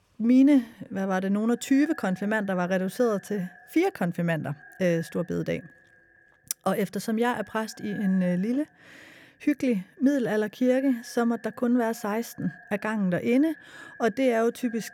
mine, hvad var det, nogle af 20 konfirmanter var reduceret til fire konfirmanter stor bededag. Og eftersom jeg er præst i en ø, lille hyggelig, middelalderkirke, kirke, så må der kun være 16 af gangen derinde. Og det er jo typisk